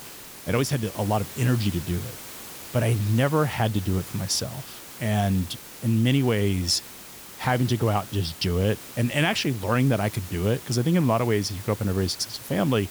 i'd always had a lot of energy to do it but i never had to do it for myself and in many ways Having to go out and just do it and, and actually learning that I could do it. Because I think, in a lot of ways, if you grow up in a very successful family,